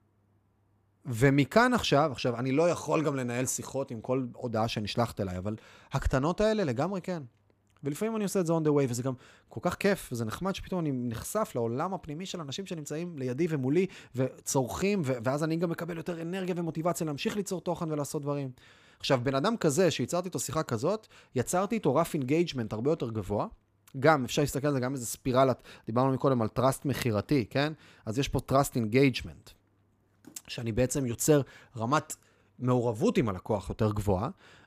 ומכאן עכשיו, עכשיו, אני לא יכול גם לנהל שיחות עם כל הודעה שנשלחת אליי, אבל הקטנות האלה לגמרי כן. ולפעמים אני עושה את זה on the ווי, וזה גם כל כך כיף, וזה נחמד שפתאום אני נחשף לעולם הפנימי של אנשים שנמצאים לידי ומולי, וצורכים, ו- ואז אני גם מקבל יותר אנרגיה ומוטיבציה להמשיך ליצור תוכן ולעשות דברים. עכשיו, בן אדם כזה, שיצרתי אותו שיחה כזאת, יצרתי איתו רף גם, אפשר להסתכל על זה, גם איזה ספירלת, דיברנו מקודם על טראסט מכירתי, כן? אז יש פה טראסט אינגייג'מנט, שאני בעצם יוצר רמת מעורבות עם הלקוח יותר